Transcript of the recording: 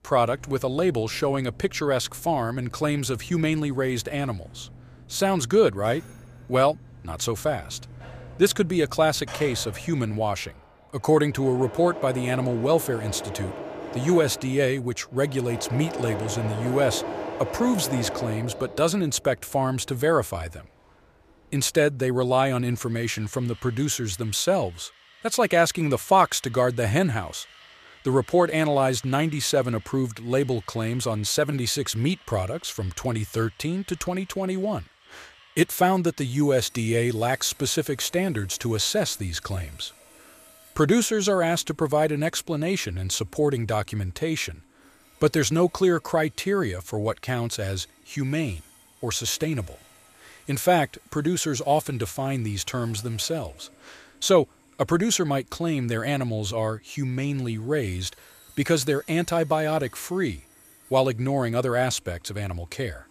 product with a label showing a picturesque farm and claims of humanely raised animals. Sounds good, right? Well, not so fast. This could be a classic case of human washing. According to a report by the Animal Welfare Institute, the USDA, which regulates meat labels in the U.S., approves these claims but doesn't inspect farms to verify them. Instead, they rely on information from the producers themselves. That's like asking the fox to guard the hen house. The report analyzed 97 approved label claims on 76 meat products from 2013 to 2021. It found that the USDA lacks specific standards to assess these claims. Producers are asked to provide an explanation and supporting documentation, but there's no clear criteria for what counts as humane or sustainable. In fact, producers often define these terms themselves. So, a producer might claim their animals are humanely raised because they're antibiotic-free while ignoring other aspects of animal care.